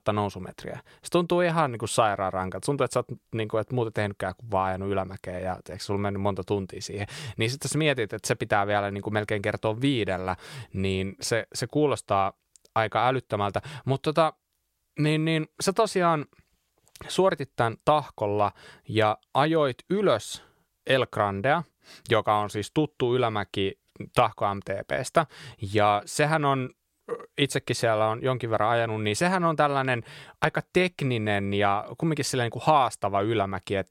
nousumetriä, se tuntuu ihan niin kuin sairaan Sun Tuntuu, että sä oot niin kuin, et muuta tehnytkään kuin vaan ajanut ylämäkeä ja eikö sulla on mennyt monta tuntia siihen. Niin sitten jos mietit, että se pitää vielä niin kuin melkein kertoa viidellä, niin se, se, kuulostaa aika älyttömältä. Mutta tota, niin, niin sä tosiaan suoritit tämän tahkolla ja ajoit ylös El joka on siis tuttu ylämäki Tahko MTPstä. Ja sehän on, itsekin siellä on jonkin verran ajanut, niin sehän on tällainen aika tekninen ja kumminkin silleen haastava ylämäki,